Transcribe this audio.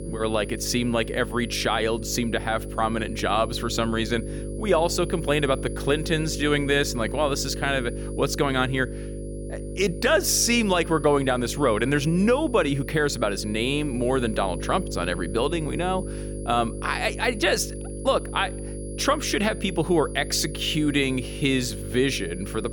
where like it seemed like every child seemed to have prominent jobs for some reason. Mm-hmm. We also complained about the Clintons doing this and like, well, this is kind of a, what's going on here. It does seem like we're going down this road, and there's nobody who cares about his name more than Donald Trump. It's on every building we know. Um, I I just. Look, I Trump should have people who are executing his vision for the